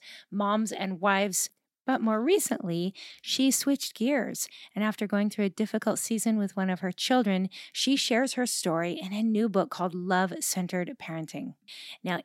moms and wives. But more recently, she switched gears. And after going through a difficult season with one of her children, she shares her story in a new book called Love Centered Parenting. Now,